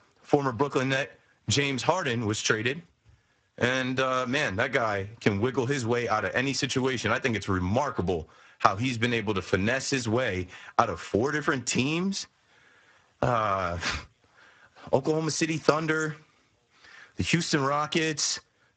former Brooklyn Net, James Harden, was traded. And, uh, man, that guy can wiggle his way out of any situation. I think it's remarkable. How he's been able to finesse his way out of four different teams: uh, Oklahoma City Thunder, the Houston Rockets,